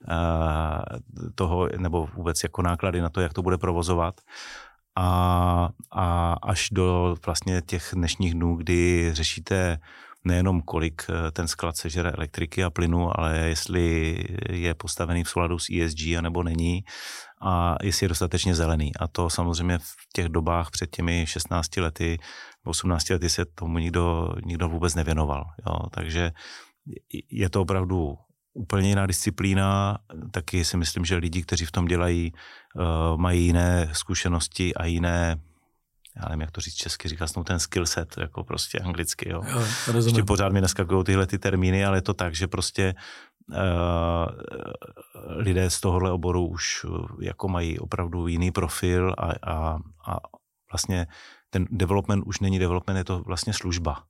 toho nebo vůbec jako náklady na to, jak to bude provozovat. A, a až do vlastně těch dnešních dnů, kdy řešíte nejenom kolik ten sklad sežere elektriky a plynu, ale jestli je postavený v souladu s ESG a nebo není a jestli je dostatečně zelený. A to samozřejmě v těch dobách před těmi 16 lety, 18 lety se tomu nikdo, nikdo vůbec nevěnoval. Jo. takže je to opravdu úplně jiná disciplína, taky si myslím, že lidi, kteří v tom dělají, mají jiné zkušenosti a jiné já nevím, jak to říct česky, říkal jsem ten set jako prostě anglicky. Jo. Jo, Ještě pořád mi neskakujou tyhle ty termíny, ale je to tak, že prostě uh, lidé z tohohle oboru už jako mají opravdu jiný profil a, a, a vlastně ten development už není development, je to vlastně služba.